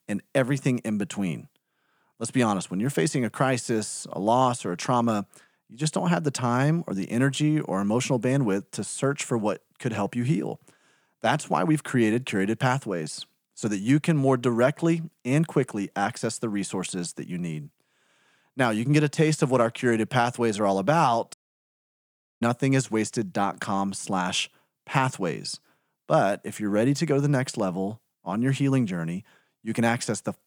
and everything in between. Let's be honest when you're facing a crisis, a loss, or a trauma, you just don't have the time or the energy or emotional bandwidth to search for what could help you heal. That's why we've created Curated Pathways so that you can more directly and quickly access the resources that you need now you can get a taste of what our curated pathways are all about nothingiswasted.com slash pathways but if you're ready to go to the next level on your healing journey you can access the